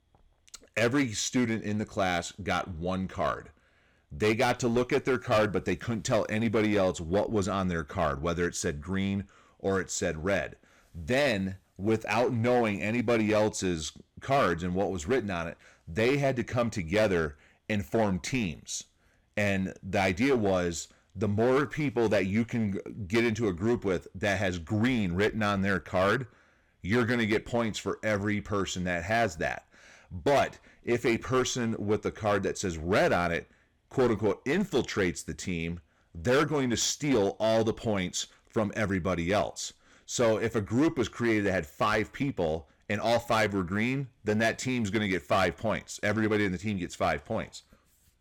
every student in the class got one card. They got to look at their card, but they couldn't tell anybody else what was on their card, whether it said green or it said red. Then, without knowing anybody else's cards and what was written on it, they had to come together and form teams. And the idea was the more people that you can get into a group with that has green written on their card you're going to get points for every person that has that but if a person with a card that says red on it quote unquote infiltrates the team they're going to steal all the points from everybody else so if a group was created that had 5 people and all 5 were green then that team's going to get 5 points everybody in the team gets 5 points